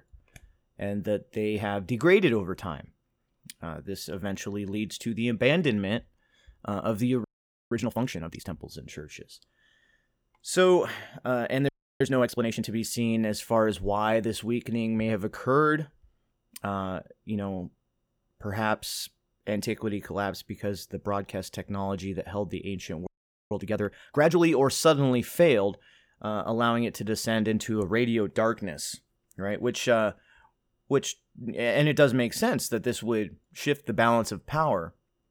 and that they have degraded over time. Uh, this eventually leads to the abandonment uh, of the original function of these temples and churches. So, uh, and there's no explanation to be seen as far as why this weakening may have occurred. Uh, you know, perhaps antiquity collapsed because the broadcast technology that held the ancient world together gradually or suddenly failed, uh, allowing it to descend into a radio darkness, right which uh, which and it does make sense that this would shift the balance of power,